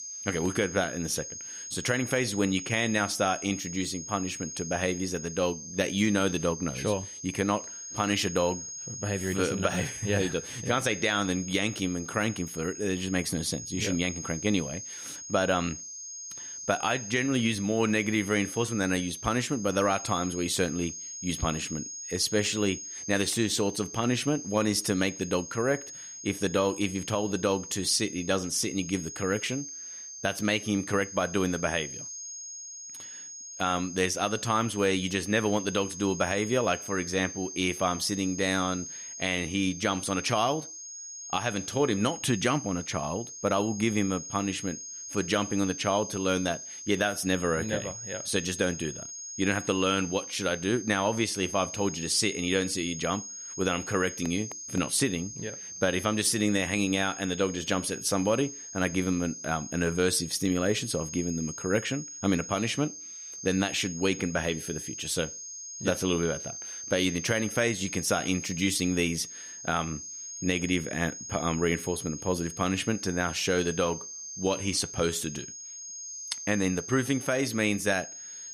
okay, we'll get to that in a second. So training phase is when you can now start introducing punishment to behaviors that the dog, that you know, the dog knows. Sure. You cannot punish a dog. for Behavior. It for know. behavior yeah. Dog. You yeah. can't say down and yank him and crank him for it. It just makes no sense. You yep. shouldn't yank and crank anyway. But, um, but I generally use more negative reinforcement than I use punishment, but there are times where you certainly use punishment, especially. Now, there's two sorts of punishment. One is to make the dog correct. If the dog, if you've told the dog to sit, he doesn't sit and you give the correction, that's making him correct by doing the behavior. Um, there's other times where you just never want the dog to do a behavior. Like, for example, if I'm sitting down and he jumps on a child, I haven't taught him not to jump on a child, but I will give him a punishment for jumping on the child to learn that, yeah, that's never okay. Never, yeah. So just don't do that. You don't have to learn what should I do. Now, obviously, if I've told you to sit and you don't sit, you jump, well, then I'm correcting you for not sitting. Yeah. But if I'm just sitting there hanging out and the dog just jumps at somebody and I give them an, um, an aversive stimulation, so I've given them a correction, I mean a punishment, then that should weaken behavior for the future. So that's yeah. a little bit about that. But in the training phase, you can start introducing these um, negative an- um, reinforcement and positive punishment to now show the dog, what he's supposed to do. And then the proofing phase means that